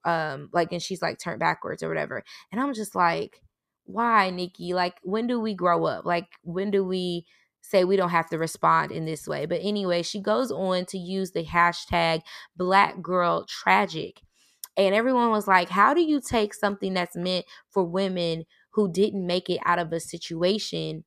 um, like and she's like turned backwards or whatever. And I'm just like, why, Nikki? Like, when do we grow up? Like, when do we say we don't have to respond in this way but anyway she goes on to use the hashtag black girl tragic and everyone was like how do you take something that's meant for women who didn't make it out of a situation